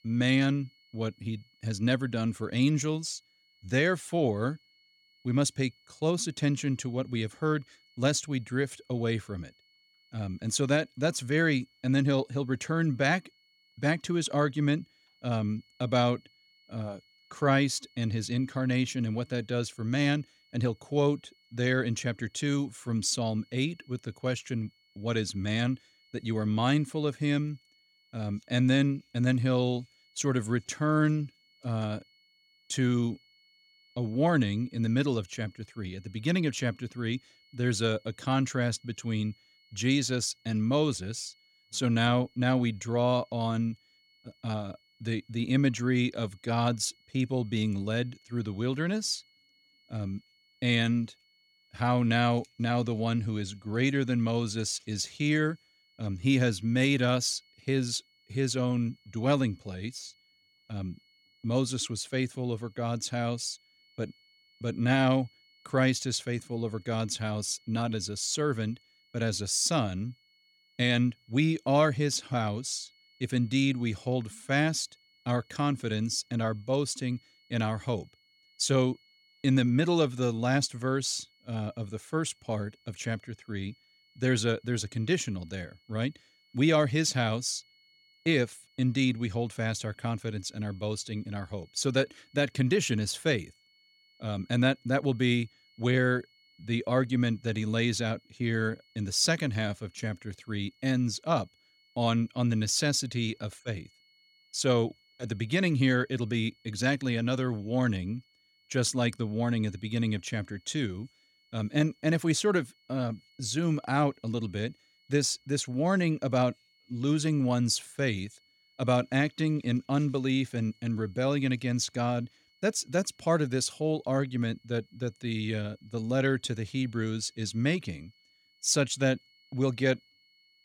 man what he has never done for angels therefore we must pay close attention to what we have heard lest we drift away from it um, and so that, that's very and then he'll he'll return back back to his argument um, about uh, christ and his incarnation and what that does for man and he'll quote there in chapter 2 from psalm 8 with the question what is man that you are mindful of him, um, and then and then he'll sort of return uh, to a warning in the middle of chapter three. At the beginning of chapter three, there's a, a contrast between Jesus and Moses. So now, now we draw on uh, the the imagery of God's people being led through the wilderness, um, and. How now, now the one who is greater than Moses is here. Um, he has made us his, his own dwelling place. Um, Moses was faithful over God's house, but, but now Christ is faithful over God's house, not as a servant, but as a son. And we are His house if indeed we hold fast our confidence and our boasting in our hope. So in the middle of the last verse, uh, of the first part of chapter 3, there's a, there's a conditional there, right? we are his house if indeed we hold fast our confidence and our boasting and our hope, so that that condition is faith. Um, and that, that will be where the argument that he lays out here in the second half of chapter 3 ends up on, on the necessity of faith. so at the beginning here, it'll be exactly another warning, just like the warning at the beginning of chapter 2. Um, and, and if we sort of uh, zoom out a little bit, this, this warning about losing one's faith, about acting in unbelief and, and rebellion against God, that's, that's part of this whole argument that, that the, uh, the letter to the Hebrews is making, such that we'll get